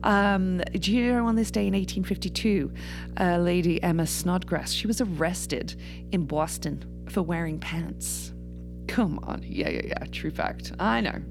do you know on this day in 1852, uh, Lady Emma Snodgrass, she was arrested in Boston for wearing pants? Come on. Yeah, yeah, yeah. True fact. I know.